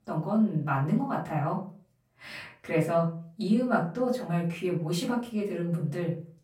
건 맞는 것 같아요 그래서 이 음악도 정말 귀에 못이 박히게 들은 분들